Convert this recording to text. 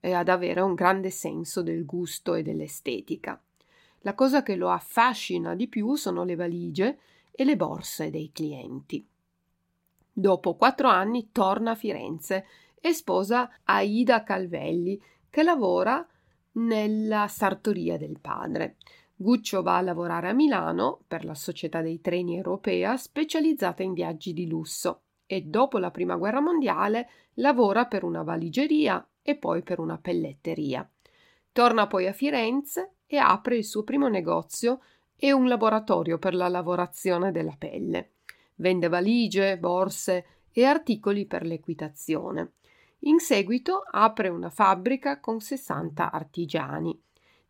e ad avere un grande senso del gusto e dell'estetica. La cosa che lo affascina di più sono le valigie e le borse dei clienti. Dopo quattro anni torna a Firenze e sposa Aida Calvelli, che lavora nella sartoria del padre. Guccio va a lavorare a Milano per la società dei treni europea specializzata in viaggi di lusso e dopo la prima guerra mondiale lavora per una valigeria e poi per una pelletteria. Torna poi a Firenze e apre il suo primo negozio e un laboratorio per la lavorazione della pelle. Vende valigie, borse e articoli per l'equitazione. In seguito apre una fabbrica con 60 artigiani.